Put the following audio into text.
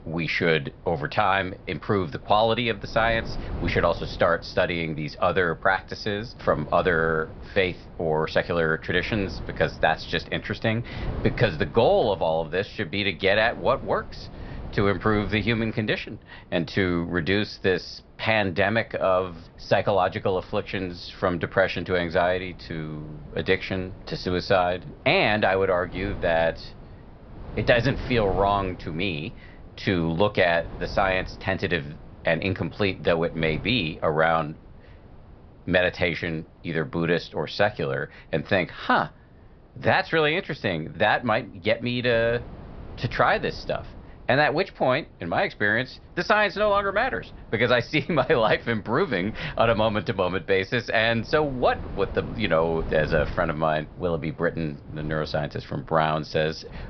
we should, over time, improve the quality of the science. We should also start studying these other practices from other faith or secular traditions because that's just interesting. Because the goal of all of this should be to get at what works to improve the human condition and to reduce this pandemic of psychological afflictions from depression to anxiety to addiction to suicide and i would argue that it doesn't feel wrong to me to look at the science tentative and incomplete though it may be around meditation either buddhist or secular and think huh that's really interesting that might get me to to try this stuff and at which point in my experience the science no longer matters because i see my life improving on a moment-to-moment basis and so what with the you know as a friend of mine willoughby britton the neuroscientist from brown says